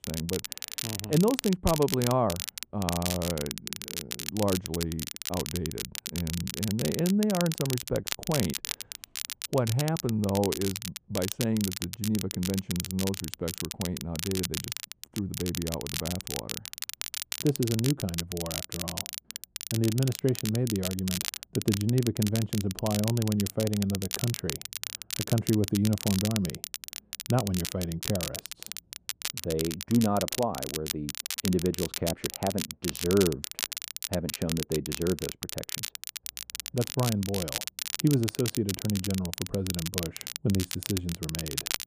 thing. But uh-huh. and those things probably are uh, largely outdated. And, and they and they are in some respects quaint. What happened though is by saying that the Geneva Conventions in those respects were quaint and outdated, they just threw the baby out with the bathwater this is a new kind of war, after all. and the administration made the argument that the geneva conventions apply only when you're fighting another country, a country with a uniformed army, not when you're fighting terrorists. they do not apply where the individuals captured haven't deserved, haven't shown that they deserve those protections. that's brian boyle. he was associate attorney general for president bush when these decisions were made.